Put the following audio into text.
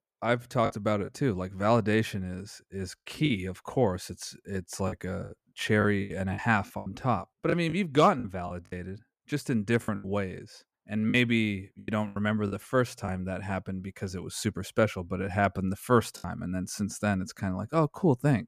i've talked about it too like validation is is key of course it's it's like a cherry and a half on top but i mean you've gotten validated just in different ways and maybe you don't remember the first time that happened because it was super special but it happened the first time and then since then it's kind of like oh cool